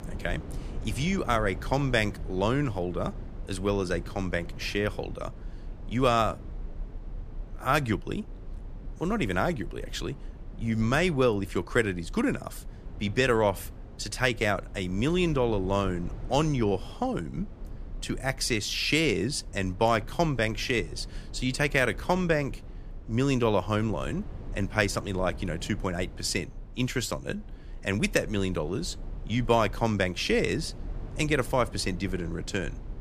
Okay. If you are a Combank loan holder as well as a Combank shareholder, you are arguably, well, not even arguably actually, you may well, if your credit is good enough, be better off to take out a million dollar loan on your home to access shares and buy Combank shares. So you take out a Combank million dollar home loan and pay something like, you know, 2.8%. Interest on it. And with that million dollars, you buy Combank shares and get a 5% dividend return